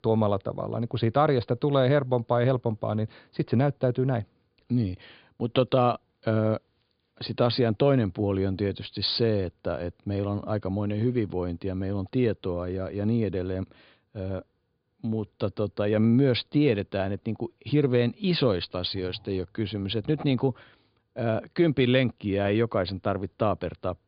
omalla tavallaan. Niin kun siitä arjesta tulee herpompaa ja helpompaa, niin sitten se näyttäytyy näin. Niin, mutta tota, sitä asian toinen puoli on tietysti se, että et meillä on aikamoinen hyvinvointi ja meillä on tietoa ja, ja niin edelleen. E, mutta tota, ja myös tiedetään, että niin hirveän isoista asioista ei ole kysymys. Et nyt niinku, Kympin lenkkiä ei jokaisen tarvitse taapertaa